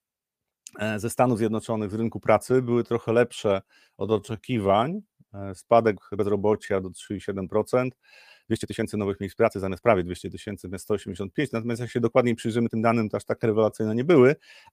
ze Stanów Zjednoczonych w rynku pracy, były trochę lepsze od oczekiwań. Spadek bezrobocia do 3,7%. 200 tysięcy nowych miejsc pracy, zamiast prawie 200 tysięcy, więc 185, natomiast jak się dokładniej przyjrzymy tym danym, to aż tak rewelacyjne nie były,